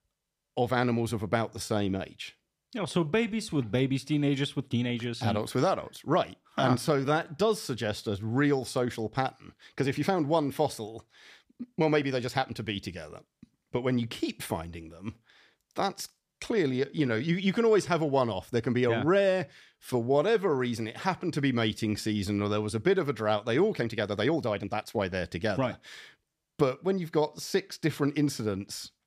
of animals of about the same age yeah oh, so babies with babies teenagers with teenagers and- adults with adults right huh. and so that does suggest a real social pattern because if you found one fossil well maybe they just happen to be together but when you keep finding them that's clearly you know you, you can always have a one-off there can be a yeah. rare for whatever reason it happened to be mating season or there was a bit of a drought they all came together they all died and that's why they're together right. but when you've got six different incidents